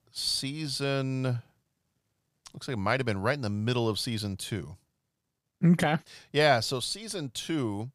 Season. Looks like it might have been right in the middle of season two. Okay. Yeah, so season two,